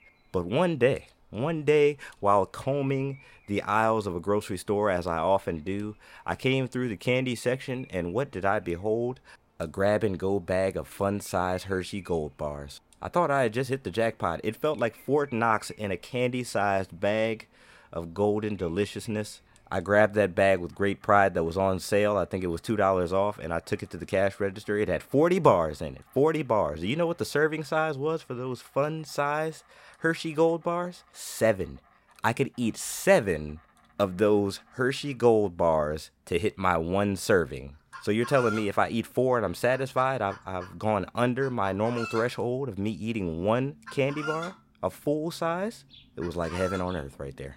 But one day, one day while combing the aisles of a grocery store, as I often do, I came through the candy section and what did I behold? A grab and go bag of fun sized Hershey Gold bars. I thought I had just hit the jackpot. It felt like Fort Knox in a candy sized bag of golden deliciousness. I grabbed that bag with great pride that was on sale. I think it was $2 off, and I took it to the cash register. It had 40 bars in it. 40 bars. Do you know what the serving size was for those fun size Hershey Gold bars? Seven. I could eat seven of those Hershey Gold bars to hit my one serving. So you're telling me if I eat four and I'm satisfied, I've, I've gone under my normal threshold of me eating one candy bar, a full size? It was like heaven on earth right there.